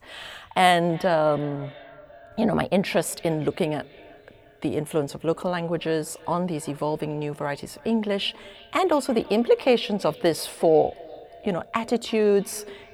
and um, you know my interest in looking at the influence of local languages on these evolving new varieties of English, and also the implications of this for. You know attitudes,